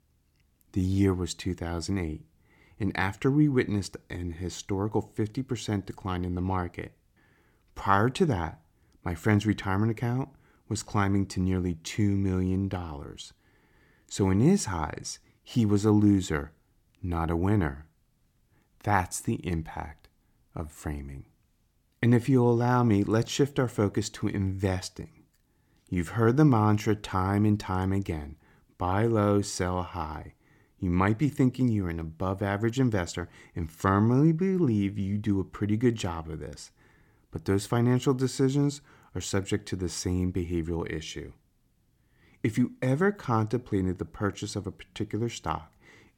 the year was two thousand eight and after we witnessed an historical fifty percent decline in the market prior to that my friend's retirement account was climbing to nearly two million dollars so, in his highs, he was a loser, not a winner. That's the impact of framing. And if you'll allow me, let's shift our focus to investing. You've heard the mantra time and time again buy low, sell high. You might be thinking you're an above average investor and firmly believe you do a pretty good job of this. But those financial decisions are subject to the same behavioral issue. If you ever contemplated the purchase of a particular stock,